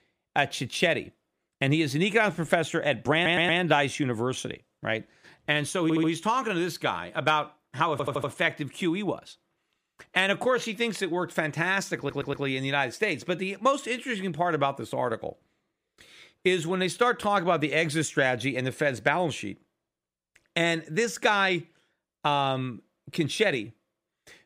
Cicchetti. And he is an economics professor at Brandeis University, right? And so he's talking to this guy about how effective QE was, and of course he thinks it worked fantastically in the United States. But the most interesting part about this article is when they start talking about the exit strategy and the Fed's balance sheet. And this guy, um Conchetti,